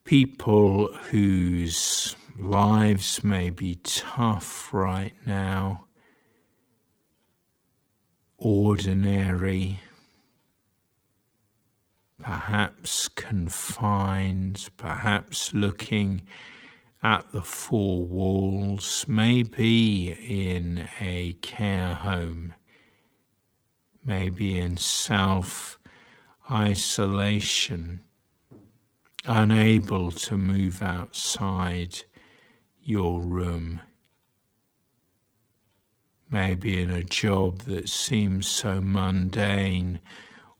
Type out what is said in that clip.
people whose lives may be tough right now, ordinary, perhaps confined, perhaps looking at the four walls, maybe in a care home, maybe in self. Isolation, unable to move outside your room, maybe in a job that seems so mundane